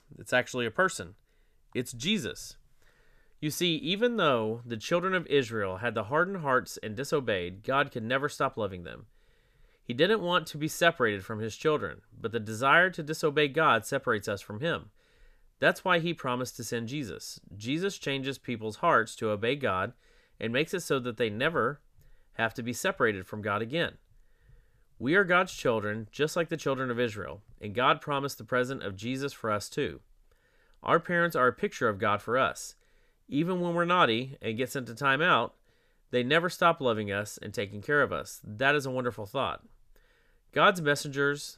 It's actually a person, it's Jesus. You see, even though the children of Israel had the hardened hearts and disobeyed, God could never stop loving them. He didn't want to be separated from his children, but the desire to disobey God separates us from him. That's why he promised to send Jesus. Jesus changes people's hearts to obey God and makes it so that they never have to be separated from God again. We are God's children, just like the children of Israel, and God promised the present of Jesus for us too. Our parents are a picture of God for us. Even when we're naughty and get sent to time out, they never stop loving us and taking care of us. That is a wonderful thought. God's messengers,